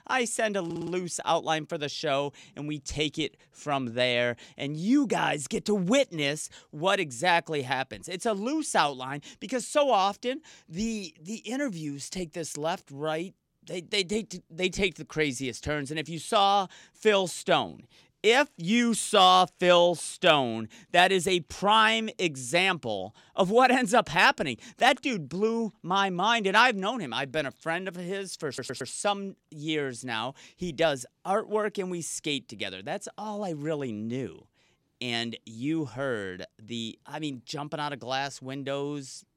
I send a loose outline for the show, and we take it from there. And you guys get to witness what exactly happens. It's a loose outline because so often the the interviews take this left, right. They they, they they take the craziest turns. And if you saw Phil Stone, if you saw Phil Stone, that is a prime example of what ends up happening. That dude blew my mind and I've known him. I've been a friend of his for some years now. He does artwork and we skate together. That's all I really knew. and you heard the I mean jumping out of glass windows.